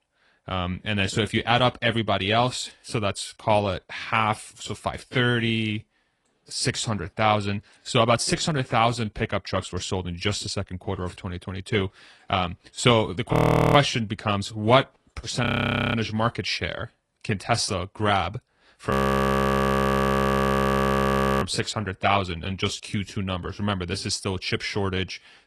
Um, and then so if you add up everybody else, so that's call it half, so five thirty. 600,000. So about 600,000 pickup trucks were sold in just the second quarter of 2022. Um, so the question becomes, what percentage market share can Tesla grab from 600,000 and just Q2 numbers? Remember, this is still a chip shortage,